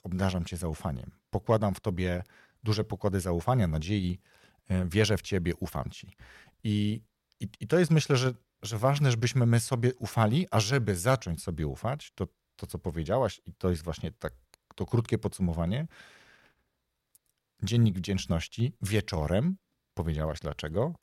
obdarzam cię zaufaniem. Pokładam w tobie duże pokłady zaufania, nadziei. Wierzę w ciebie, ufam ci. I, i, i to jest myślę, że, że ważne, żebyśmy my sobie ufali, a żeby zacząć sobie ufać, to, to co powiedziałaś i to jest właśnie tak to krótkie podsumowanie, Dziennik wdzięczności wieczorem, powiedziałaś dlaczego,